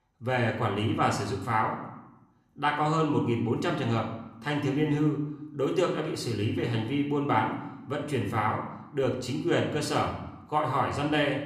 về quản lý và sử dụng pháo đã có hơn 1.400 trường hợp thanh thiếu niên hư, đối tượng đã bị xử lý về hành vi buôn bán, vận chuyển pháo, được chính quyền cơ sở gọi hỏi răn đe